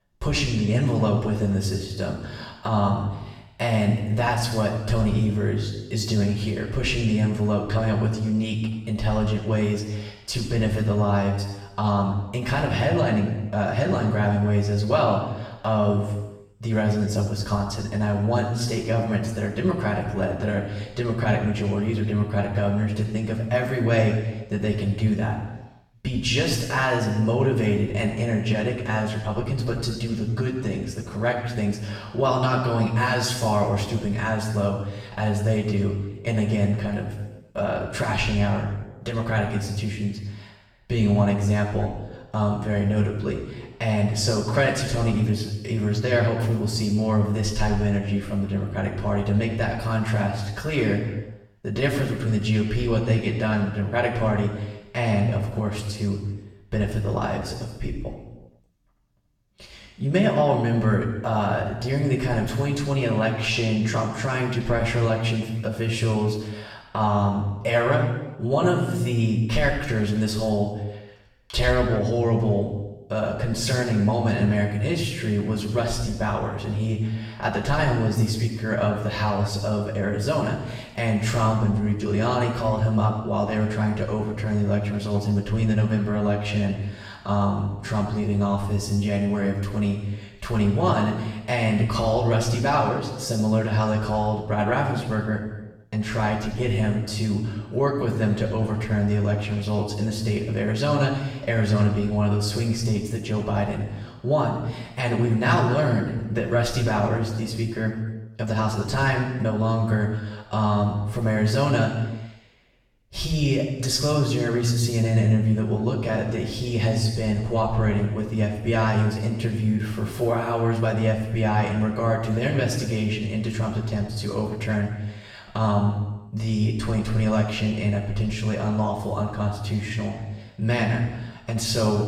pushing the envelope within the system. Um and that's what Tony Evers is doing here, pushing the envelope, coming up with unique, intelligent ways to benefit the lives, in um, kind of headlining, uh, headline grabbing ways as well, of the residents of Wisconsin. And I want state governments that are democratic led, that are democratic majorities or democratic governors, to think of every way that they can do that. Be just as motivated and energetic as Republicans, but to do the good things, the correct things, while not going as far or stooping as low as they do. And again, kind of uh, trashing our democratic institutions, being one example, um, very notably. And so, credit to Tony Evers, Evers there. Hopefully, we'll see more of this type of energy from the Democratic Party to make that contrast clear the difference between the GOP, what they get done, and the Democratic Party. And of course, to benefit the lives of people. You may all remember uh, during the kind of 2020 election, Trump trying to pressure election f- officials um, era, one of the characters in this whole terrible, horrible. Uh, concerning moment in American history was Rusty Bowers, and he, at the time, was the Speaker of the House of Arizona. And Trump and Rudy Giuliani called him up while they were trying to overturn the election results in between the November election and um, Trump leaving office in January of 2021, and called Rusty Bowers, similar to how they called Brad Raffensperger. And try to get him to work with them to overturn the election results in the state of Arizona, Arizona being one of those swing states that Joe Biden won. And we've now learned that Rusty Bowers, the Speaker of the House at the time, no longer um, from Arizona he disclosed in a recent CNN interview that we'll look at that he has been cooperating with the FBI he was interviewed for four hours by the FBI in regard to their investigation into Trump's attempts to overturn um, the 2020 election in a potentially unlawful unconstitutional manner and so uh,